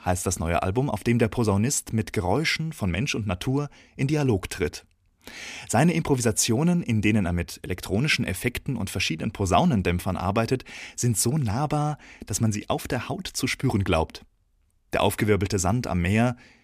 heißt das neue Album, auf dem der Posaunist mit Geräuschen von Mensch und Natur in Dialog tritt. Seine Improvisationen, in denen er mit elektronischen Effekten und verschiedenen Posaunendämpfern arbeitet, sind so nahbar, dass man sie auf der Haut zu spüren glaubt. Der aufgewirbelte Sand am Meer,